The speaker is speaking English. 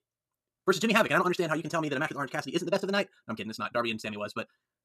versus Jimmy Havoc. And I don't understand how you can tell me that a match with Orange Cassidy isn't the best of the night. No, I'm kidding; it's not. Darby and Sammy was, but